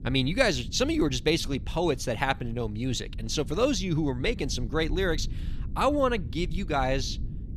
I mean, you guys are, some of you are just basically poets that happen to know music. And so, for those of you who are making some great lyrics, I want to give you guys